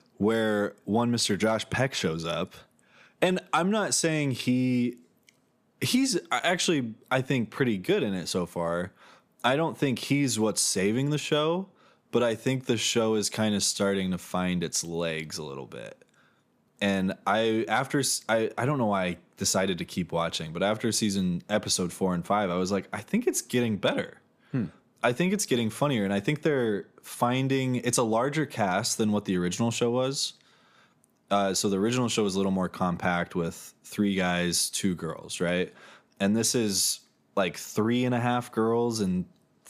where one mr josh peck shows up and i'm not saying he he's actually i think pretty good in it so far i don't think he's what's saving the show but i think the show is kind of starting to find its legs a little bit and i after i, I don't know why i decided to keep watching but after season episode four and five i was like i think it's getting better hmm. I think it's getting funnier, and I think they're finding it's a larger cast than what the original show was. Uh, so the original show was a little more compact with three guys, two girls, right? And this is like three and a half girls and